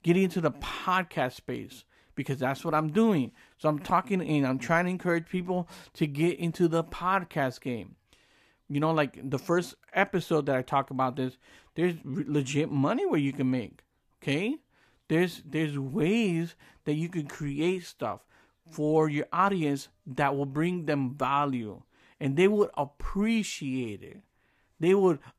getting into the podcast space because that's what I'm doing. So I'm talking and I'm trying to encourage people to get into the podcast game. You know, like the first episode that I talked about this there's re- legit money where you can make okay there's there's ways that you can create stuff for your audience that will bring them value and they would appreciate it they would